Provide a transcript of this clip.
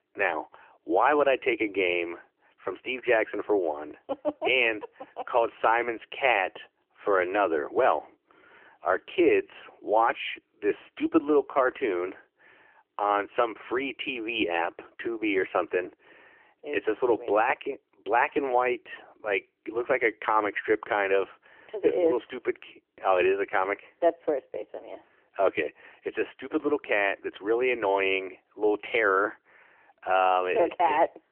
Now, why would I take a game from Steve Jackson for one and called Simon's Cat for another? Well, our kids watch this stupid little cartoon on some free TV app, Tubi or something. It it's this little black weird. black and white, like, it looks like a comic strip kind of. Because it is. This little stupid, oh, it is a comic? That's where it's based on, yeah. Okay. It's a stupid little cat that's really annoying, a little terror. Um, so it, a cat. It,